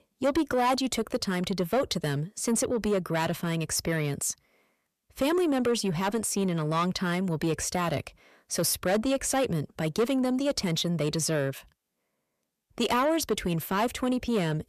you'll be glad you took the time to devote to them since it will be a gratifying experience. Family members you haven't seen in a long time will be ecstatic, so spread the excitement by giving them the attention they deserve. The hours between 5:20 p.m.